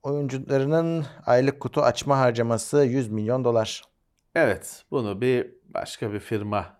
oyuncularının aylık kutu açma harcaması 100 milyon dolar. Evet. Bunu bir başka bir firma